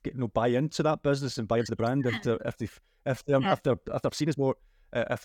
get you know, buy into that business and buy into the brand if they. If they're yeah. if they if seen as more if